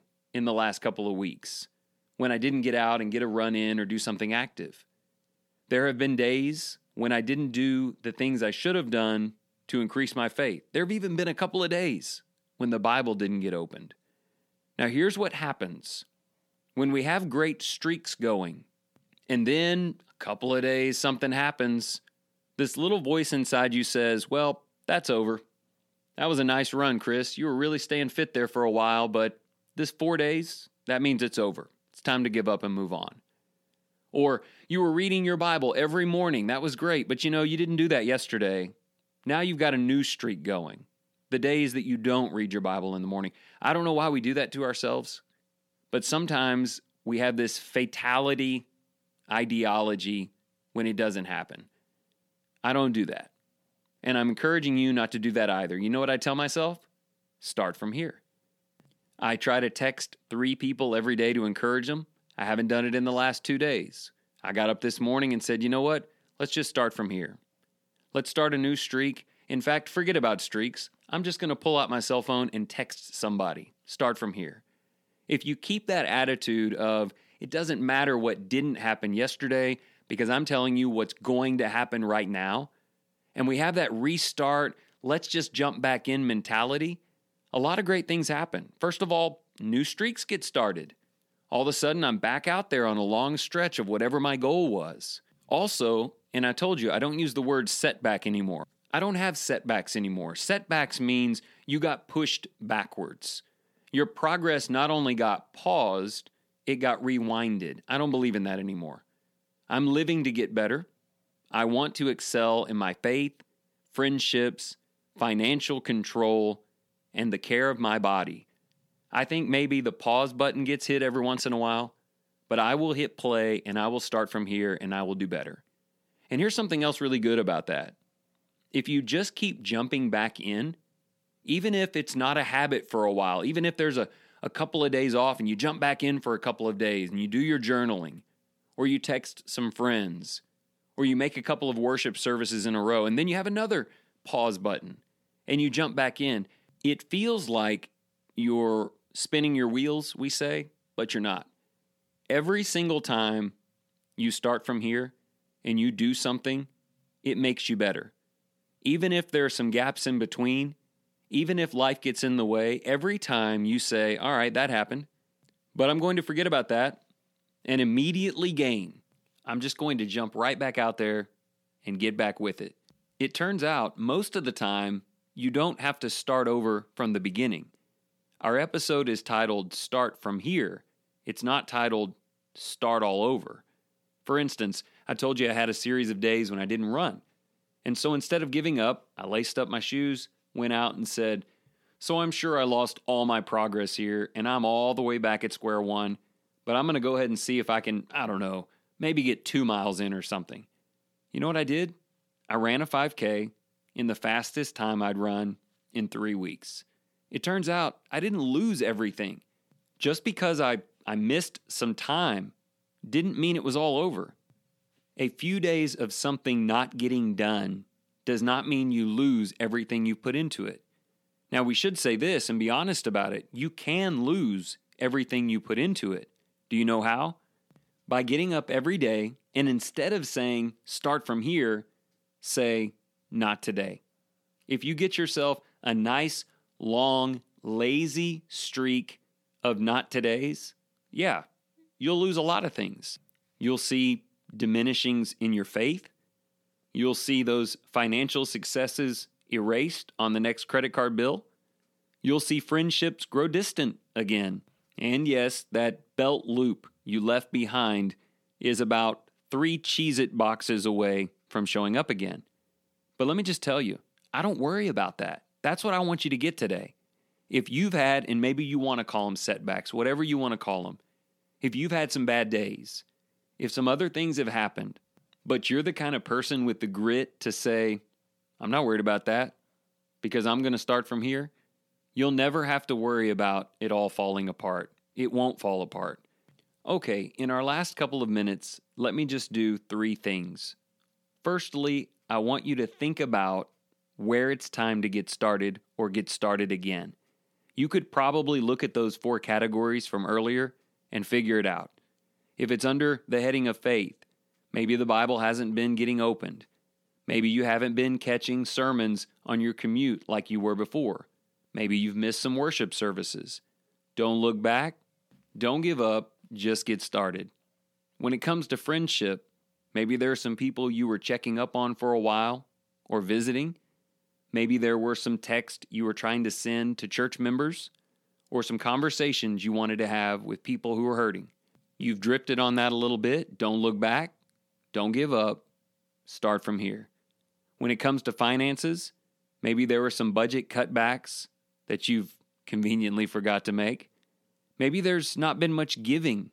in the last couple of weeks when I didn't get out and get a run in or do something active. There have been days when I didn't do the things I should have done to increase my faith. There have even been a couple of days when the Bible didn't get opened. Now, here's what happens when we have great streaks going, and then a couple of days something happens, this little voice inside you says, Well, that's over. That was a nice run, Chris. You were really staying fit there for a while, but this four days, that means it's over. It's time to give up and move on. Or you were reading your Bible every morning. That was great, but you know, you didn't do that yesterday. Now you've got a new streak going. The days that you don't read your Bible in the morning. I don't know why we do that to ourselves, but sometimes we have this fatality ideology when it doesn't happen. I don't do that. And I'm encouraging you not to do that either. You know what I tell myself? Start from here. I try to text three people every day to encourage them. I haven't done it in the last two days. I got up this morning and said, you know what? Let's just start from here. Let's start a new streak. In fact, forget about streaks. I'm just going to pull out my cell phone and text somebody. Start from here. If you keep that attitude of, it doesn't matter what didn't happen yesterday because I'm telling you what's going to happen right now. And we have that restart, let's just jump back in mentality. A lot of great things happen. First of all, new streaks get started. All of a sudden, I'm back out there on a long stretch of whatever my goal was. Also, and I told you, I don't use the word setback anymore. I don't have setbacks anymore. Setbacks means you got pushed backwards. Your progress not only got paused, it got rewinded. I don't believe in that anymore. I'm living to get better. I want to excel in my faith, friendships, financial control, and the care of my body. I think maybe the pause button gets hit every once in a while, but I will hit play and I will start from here and I will do better. And here's something else really good about that. If you just keep jumping back in, even if it's not a habit for a while, even if there's a, a couple of days off and you jump back in for a couple of days and you do your journaling or you text some friends. Or you make a couple of worship services in a row, and then you have another pause button and you jump back in. It feels like you're spinning your wheels, we say, but you're not. Every single time you start from here and you do something, it makes you better. Even if there are some gaps in between, even if life gets in the way, every time you say, All right, that happened, but I'm going to forget about that, and immediately gain. I'm just going to jump right back out there and get back with it. It turns out most of the time you don't have to start over from the beginning. Our episode is titled Start from Here. It's not titled Start All Over. For instance, I told you I had a series of days when I didn't run. And so instead of giving up, I laced up my shoes, went out, and said, So I'm sure I lost all my progress here and I'm all the way back at square one, but I'm going to go ahead and see if I can, I don't know. Maybe get two miles in or something. You know what I did? I ran a 5K in the fastest time I'd run in three weeks. It turns out I didn't lose everything. Just because I, I missed some time didn't mean it was all over. A few days of something not getting done does not mean you lose everything you put into it. Now, we should say this and be honest about it you can lose everything you put into it. Do you know how? By getting up every day and instead of saying, start from here, say, not today. If you get yourself a nice, long, lazy streak of not todays, yeah, you'll lose a lot of things. You'll see diminishings in your faith. You'll see those financial successes erased on the next credit card bill. You'll see friendships grow distant again. And yes, that belt loop you left behind is about three cheese it boxes away from showing up again but let me just tell you i don't worry about that that's what i want you to get today if you've had and maybe you want to call them setbacks whatever you want to call them if you've had some bad days if some other things have happened but you're the kind of person with the grit to say i'm not worried about that because i'm going to start from here you'll never have to worry about it all falling apart it won't fall apart Okay, in our last couple of minutes, let me just do three things. Firstly, I want you to think about where it's time to get started or get started again. You could probably look at those four categories from earlier and figure it out. If it's under the heading of faith, maybe the Bible hasn't been getting opened. Maybe you haven't been catching sermons on your commute like you were before. Maybe you've missed some worship services. Don't look back, don't give up. Just get started. When it comes to friendship, maybe there are some people you were checking up on for a while or visiting. Maybe there were some texts you were trying to send to church members or some conversations you wanted to have with people who were hurting. You've drifted on that a little bit. Don't look back. Don't give up. Start from here. When it comes to finances, maybe there were some budget cutbacks that you've conveniently forgot to make. Maybe there's not been much giving